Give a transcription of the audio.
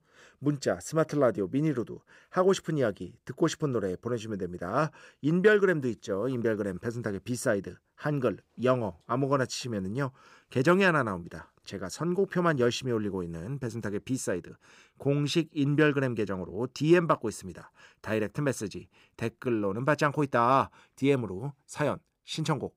문자 스마트 라디오 미니로도 하고 싶은 이야기 듣고 싶은 노래 보내주시면 됩니다. 인별그램도 있죠 인별그램 배순탁의 비사이드 한글 영어 아무거나 치시면은요 계정이 하나 나옵니다. 제가 선곡표만 열심히 올리고 있는 배승탁의 비사이드 공식 인별그램 계정으로 DM 받고 있습니다. 다이렉트 메시지 댓글로는 받지 않고 있다. DM으로 사연, 신청곡,